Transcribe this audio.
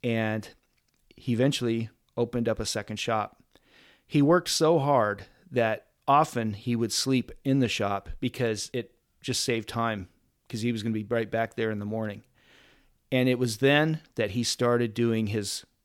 and he eventually opened up a second shop he worked so hard that often he would sleep in the shop because it just saved time because he was going to be right back there in the morning. And it was then that he started doing his